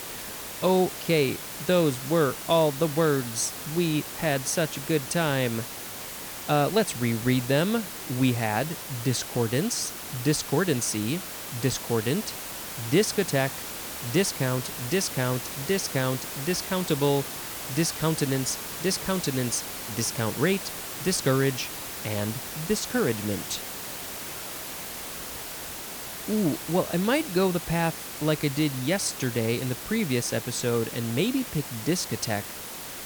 Okay. Those were all the words. We had such a good time. Uh, let's reread them. We had discordance, discordancy, discordant, discotheque, discount, discount, discount, discountable, discountenance, discountenance, discount rate, discourage, and discouragement. Ooh, well, I might go the path like I did yesterday in the previous episode and maybe pick discotheque